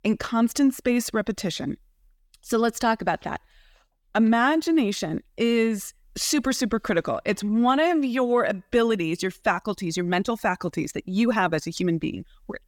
and constant space repetition. So let's talk about that. Imagination is super, super critical. It's one of your abilities, your faculties, your mental faculties that you have as a human being. We're